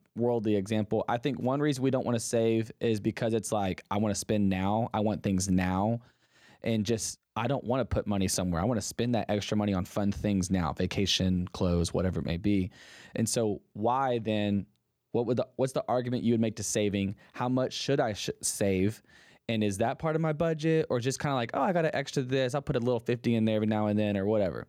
worldly example, I think one reason we don't want to save is because it's like I want to spend now, I want things now, and just I don't want to put money somewhere. I want to spend that extra money on fun things now, vacation, clothes, whatever it may be. And so, why then? What would the, what's the argument you would make to saving? How much should I sh- save? And is that part of my budget, or just kind of like oh, I got an extra this, I'll put a little fifty in there every now and then, or whatever?